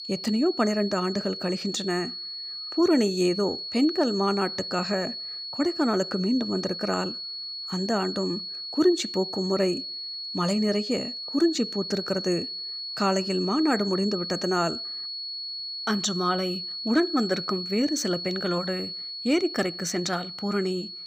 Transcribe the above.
எத்தனையோ பன்னிரண்டு ஆண்டுகள் கழிகின்றன பூரணி ஏதோ பெண்கள் மாநாட்டுக்காக கொடைக்கானலுக்கு மீண்டும் வந்திருக்கிறாள் அந்த ஆண்டும் குறிஞ்சி போக்கும் முறை மழை நிறைய குறிஞ்சி பூத்திருக்கிறது காலையில் மாநாடு முடிந்து விட்டதனால் அன்று மாலை உடன் வந்திருக்கும் வேறு சில பெண்களோடு ஏரிக்கரைக்கு சென்றால் பூரணி